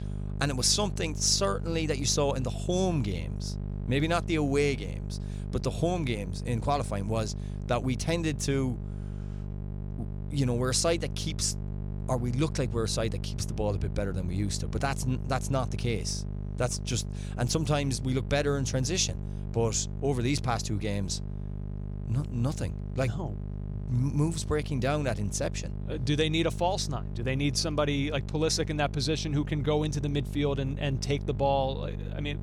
and it was something certainly that you saw in the home games, maybe not the away games, but the home games in qualifying, was that we tended to, you know, we're a side that keeps, or we look like we're a side that keeps the ball a bit better than we used to, but that's, that's not the case. That's just and sometimes we look better in transition, but over these past two games, not nothing. Like no. m- moves breaking down at inception. Uh, do they need a false nine? Do they need somebody like Pulisic in that position who can go into the midfield and, and take the ball? I mean,